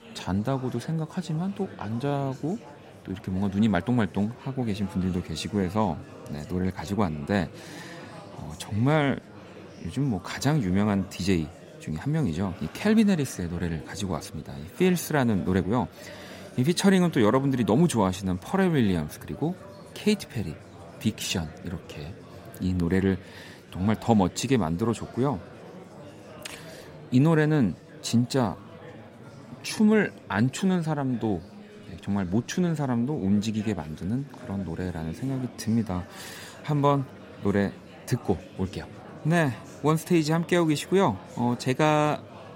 잔다고도 생각하지만 또안자고또 이렇게 뭔가 눈이 말똥말똥 하고 계신 분들도 계시고 해서 네, 노래를 가지고 왔는데 어, 정말 요즘 뭐 가장 유명한 DJ 중에 한 명이죠. 이 캘비네리스의 노래를 가지고 왔습니다. 이 필스라는 노래고요. 이 피처링은 또 여러분들이 너무 좋아하시는 퍼레 윌리엄스 그리고 케이트 페리, 빅션 이렇게 이 노래를 정말 더 멋지게 만들어줬고요. 이 노래는 진짜 춤을 안 추는 사람도 네, 정말 못 추는 사람도 움직이게 만드는 그런 노래라는 생각이 듭니다. 한번 노래 듣고 올게요. 네. 원 스테이지 함께 오 계시고요. 어, 제가